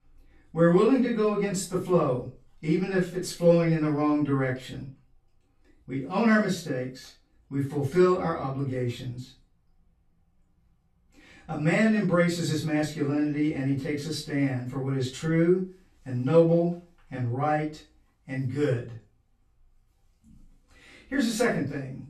We're willing to go against the flow, even if it's flowing in the wrong direction. We own our mistakes, we fulfill our obligations. A man embraces his masculinity and he takes a stand for what is true and noble and right and good. Here's the second thing